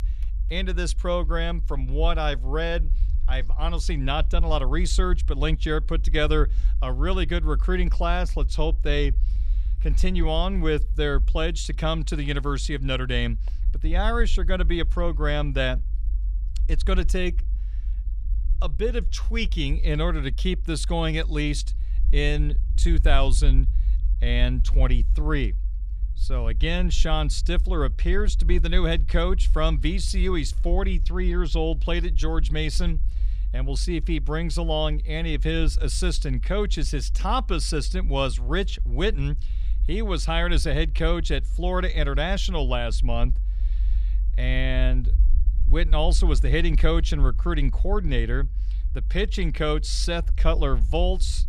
into this program. From what I've read, I've honestly not done a lot of research, but Link Jared put together a really good recruiting class. Let's hope they continue on with their pledge to come to the University of Notre Dame. But the Irish are going to be a program that it's going to take a bit of tweaking in order to keep this going at least. In 2023. So again, Sean Stifler appears to be the new head coach from VCU. He's 43 years old, played at George Mason, and we'll see if he brings along any of his assistant coaches. His top assistant was Rich Witten. He was hired as a head coach at Florida International last month, and Witten also was the hitting coach and recruiting coordinator. The pitching coach, Seth Cutler Volts.